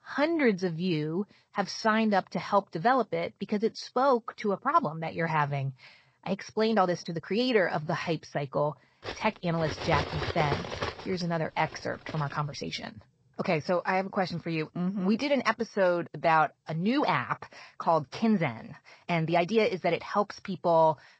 Hundreds of you have signed up to help develop it because it spoke to a problem that you're having. I explained all this to the creator of the hype cycle, tech analyst Jackie Fenn. Here's another excerpt from our conversation. Okay, so I have a question for you. Mm-hmm. We did an episode about a new app called Kinzen. And the idea is that it helps people